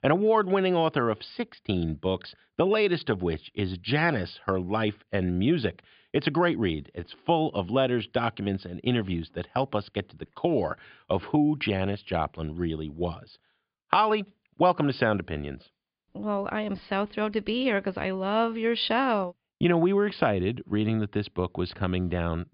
an award-winning author of sixteen books the latest of which is janice her life and music. It's a great read. It's full of letters, documents, and interviews that help us get to the core of who Janice Joplin really was. Holly, welcome to Sound Opinions. Well, I am so thrilled to be here because I love your show. You know, we were excited reading that this book was coming down